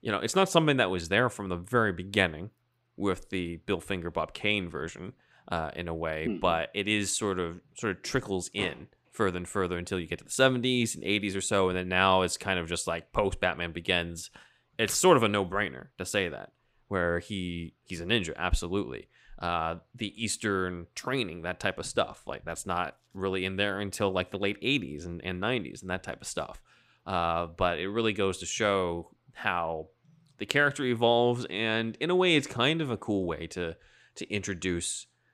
you know it's not something that was there from the very beginning with the bill finger bob kane version uh, in a way but it is sort of sort of trickles in further and further until you get to the 70s and 80s or so and then now it's kind of just like post batman begins it's sort of a no-brainer to say that where he he's a ninja absolutely uh, the Eastern training, that type of stuff, like that's not really in there until like the late '80s and, and '90s and that type of stuff. Uh, but it really goes to show how the character evolves, and in a way, it's kind of a cool way to to introduce